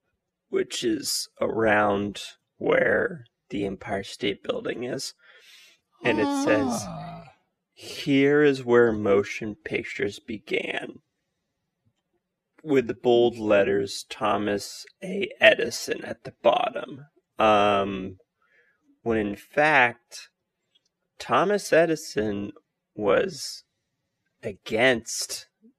which is around where the Empire State Building is. And it ah. says, Here is where motion pictures began, with the bold letters Thomas A. Edison at the bottom. Um, when in fact, Thomas Edison was against